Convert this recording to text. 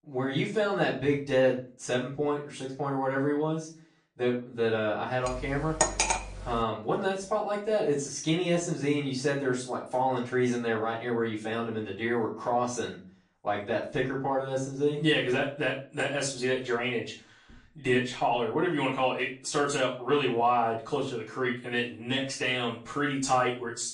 where you found that big dead seven point or six point or whatever he was, that that uh, I had on camera. Um, wasn't that spot like that? It's a skinny SMZ, and you said there's some like fallen trees in there right near where you found them, and the deer were crossing like that thicker part of the SMZ. Yeah, because that that that SMZ, that drainage ditch, holler, whatever you want to call it, it starts out really wide, close to the creek, and then next down pretty tight where it's